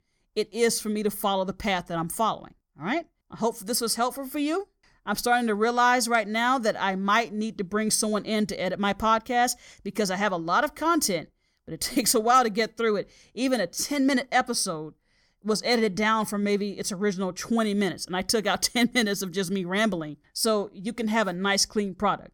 it is for me to follow the path that I'm following. All right. I hope this was helpful for you. I'm starting to realize right now that I might need to bring someone in to edit my podcast because I have a lot of content, but it takes a while to get through it. Even a 10 minute episode was edited down from maybe its original 20 minutes, and I took out 10 minutes of just me rambling. So you can have a nice, clean